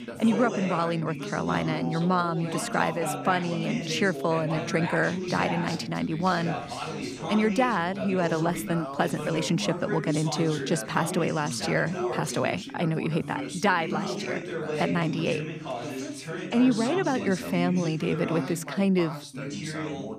and you grew up in raleigh north carolina and your mom you describe as funny and cheerful and a drinker died in 1991 and your dad you had a less than pleasant relationship that we'll get into just passed away last year passed away i know you hate that died last year at 98 and you write about your family, David, with this kind of